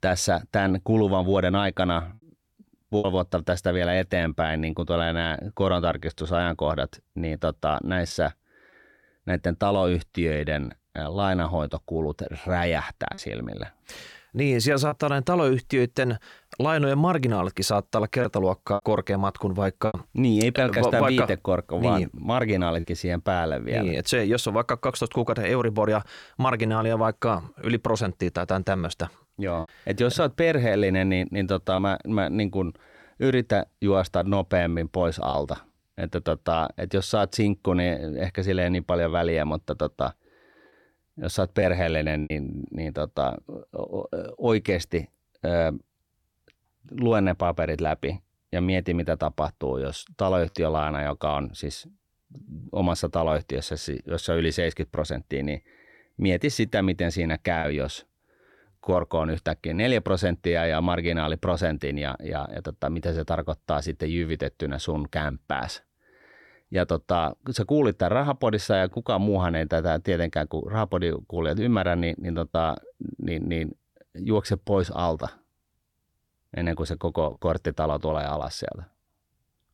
tässä tämän kuluvan vuoden aikana puolivuotta tästä vielä eteenpäin, niin kuin tulee nämä korontarkistusajankohdat, niin tota, näissä, näiden taloyhtiöiden lainahoitokulut räjähtää silmille. Niin, siellä saattaa näin taloyhtiöiden lainojen marginaalitkin saattaa olla kertaluokkaa korkeammat kuin vaikka... Niin, ei pelkästään va- vaikka, niin. vaan marginaalitkin siihen päälle vielä. Niin, se, jos on vaikka 12 kuukautta Euriboria marginaalia vaikka yli prosenttia tai jotain tämmöistä. Joo, et jos sä oot perheellinen, niin, niin, tota mä, mä niin kun yritän juosta nopeammin pois alta. Että tota, et jos saat sinkku, niin ehkä sille ei niin paljon väliä, mutta tota, jos saat perheellinen, niin, niin tota, oikeasti Luen ne paperit läpi ja mieti, mitä tapahtuu, jos taloyhtiölaina, joka on siis omassa taloyhtiössä, jossa on yli 70 prosenttia, niin mieti sitä, miten siinä käy, jos korko on yhtäkkiä 4 prosenttia ja marginaaliprosentin ja, ja, ja tota, mitä se tarkoittaa sitten jyvitettynä sun kämppääs. Ja kun tota, sä kuulit tämän rahapodissa ja kukaan muuhan ei tätä tietenkään, kun rahapodikuulijat ymmärrä, niin, niin, tota, niin, niin juokse pois alta ennen kuin se koko korttitalo tulee alas sieltä.